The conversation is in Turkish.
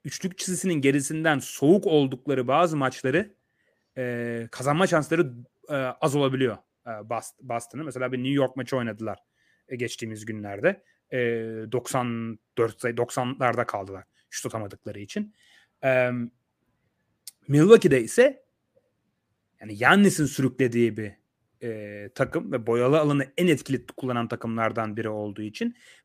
üçlük çizisinin gerisinden soğuk oldukları bazı maçları e, kazanma şansları e, az olabiliyor. E, Boston'ın. Mesela bir New York maçı oynadılar e, geçtiğimiz günlerde. E, 94 sayı, 90'larda kaldılar. şut atamadıkları için. E, Milwaukee'de ise yani Yannis'in sürüklediği bir e, takım ve boyalı alanı en etkili kullanan takımlardan biri olduğu için